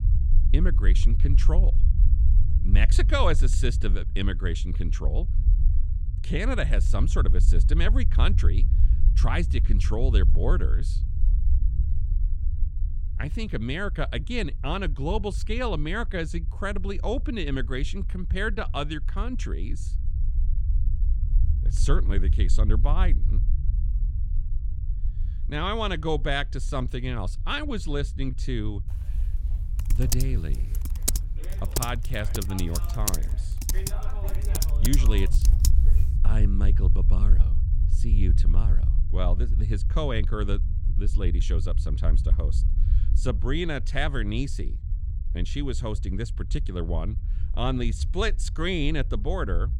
immigration control. Mexico has a system of immigration control, Canada has some sort of a system. Every country tries to control their borders. I think America, again on a global scale, America is incredibly open to immigration compared to other countries. That's certainly the case under Biden. Now I want to go back to something else. I was listening to the Daily, a podcast of the New York Times. Usually it's I'm Michael Barbaro. See you tomorrow. Well, this his co-anchor the. This lady shows up sometimes to host Sabrina Tavernisi, and she was hosting this particular one on the split screen at the border.